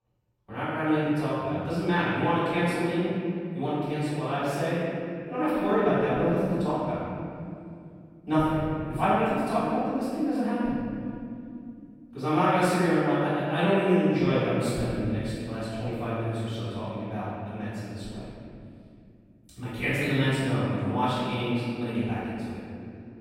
we're not going to have anything to talk about it doesn't matter you want to cancel me you want to cancel what i say you don't have to worry about that we have nothing to talk about nothing and if i have nothing to talk about then this thing doesn't happen because i'm not going to sit here and like la- i don't even enjoy that i'm spending the next the last 25 minutes or so talking about the mets in this way am i canceling the mets no am i going to watch the games i'm going to get back into it